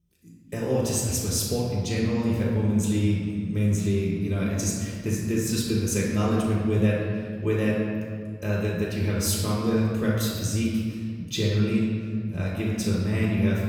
um, or just I suppose sport in general. You've had women's league, men's league, you know. it's just there's there's just been this acknowledgement where that where that uh, that that you have a stronger perhaps physique generally uh, given to a man. You have